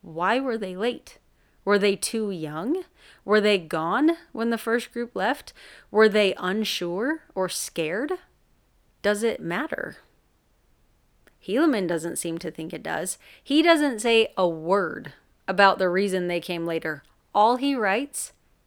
Why were they late? Were they too young? Were they gone when the first group left? Were they unsure or scared? Does it matter? helaman doesn't seem to think it does he doesn't say a word about the reason they came later all he writes